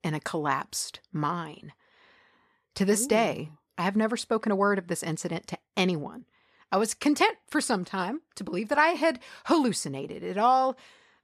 in a collapsed mine. To this Ooh. day, I have never spoken a word of this incident to anyone. I was content for some time to believe that I had hallucinated it all.